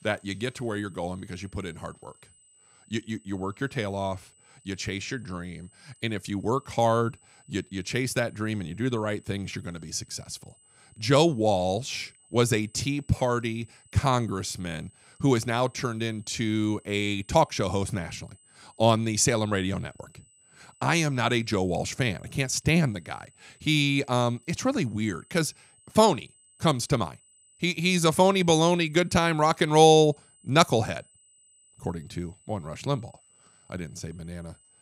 that you get to where you're going because you put in hard work. You you, you work your tail off, you chase your dream. And if you work hard, you, you chase that dream and you do the right things, you're going to be successful. Joe Walsh was a Tea Party congressman who has now turned into a talk show host nationally on the Salem Radio Network. I am not a Joe Walsh fan. I can't stand the guy. He um, It's really weird because phony comes to mind. He, he's a phony baloney good time rock and roll knucklehead, according to one Rush Limbaugh. I didn't say banana.